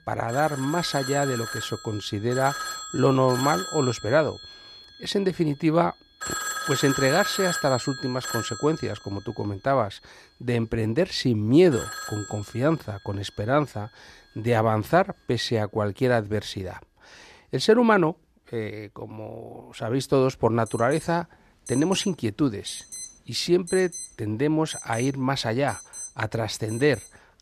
para dar más allá de lo que se considera lo normal o lo esperado. Es en definitiva... Pues entregarse hasta las últimas consecuencias, como tú comentabas, de emprender sin miedo, con confianza, con esperanza, de avanzar pese a cualquier adversidad. El ser humano, eh, como sabéis todos por naturaleza, tenemos inquietudes y siempre tendemos a ir más allá, a trascender,